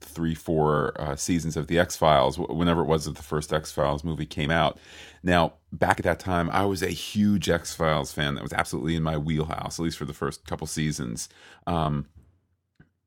3 4 uh, seasons of the x files whenever it was that the first x files movie came out now back at that time i was a huge x files fan that was absolutely in my wheelhouse at least for the first couple seasons um